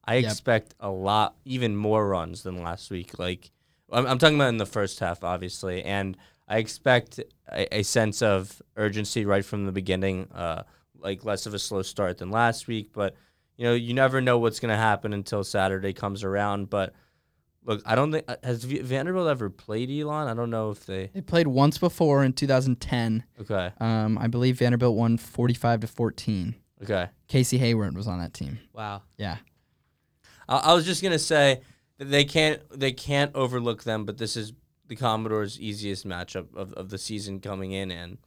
I yep. expect a lot even more runs than last week like I'm, I'm talking about in the first half obviously and I expect a, a sense of urgency right from the beginning, uh, like less of a slow start than last week. But you know, you never know what's going to happen until Saturday comes around. But look, I don't think has Vanderbilt ever played Elon. I don't know if they they played once before in 2010. Okay, um, I believe Vanderbilt won 45 to 14. Okay, Casey Hayward was on that team. Wow. Yeah, I, I was just going to say that they can they can't overlook them. But this is the commodores' easiest matchup of, of, of the season coming in and